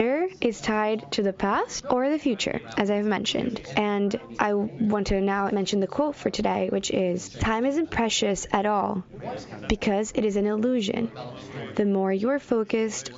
is tied to the past or the future, as I've mentioned. And I want to now mention the quote for today, which is time isn't precious at all because it is an illusion. The more you are focused